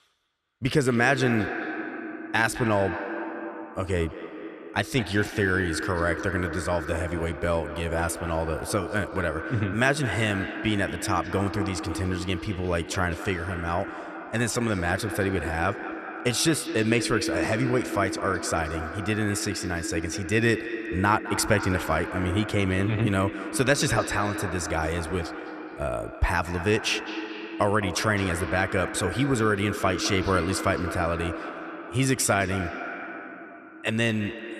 because imagine Aspinall, okay i think your theory is correct they're going to dissolve the heavyweight belt give aspen all the so uh, whatever mm-hmm. imagine him being at the top going through these contenders again people like trying to figure him out and then some of the matchups that he would have it's just it makes for ex- heavyweight fights are exciting he did it in 69 seconds he did it not expecting to fight i mean he came in mm-hmm. you know so that's just how talented this guy is with uh, pavlovich already training as the backup so he was already in fight shape or at least fight mentality he's exciting and then